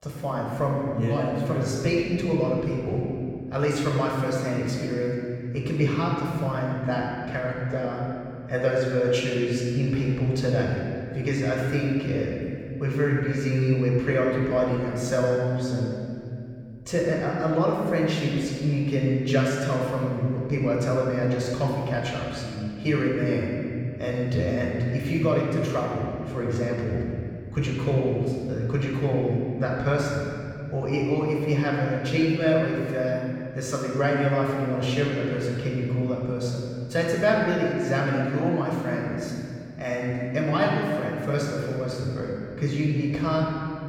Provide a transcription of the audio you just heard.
to find from yeah, my, from true. speaking to a lot of people, at least from my first-hand experience. It can be hard to find that character and those virtues in people today, because I think uh, we're very busy. We're preoccupied in ourselves, and to, a, a lot of friendships you can just tell from what people are telling me are just coffee catch-ups mm-hmm. here and there. And and if you got into trouble, for example, could you call? Uh, could you call that person? Or or if you have an achievement, or if uh, there's something great in your life, and you want to share with that person. Can you call that person? So it's about really examining who are my friends, and yes. am I a good friend first and foremostly? Right. Because you you can't